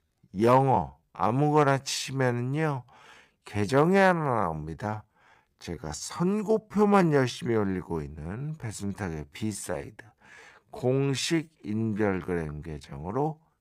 영어 아무거나 치시면은요 계정에 하나 나옵니다 제가 선고표만 열심히 올리고 있는 배숨탁의 B 사이드 공식 인별그램 계정으로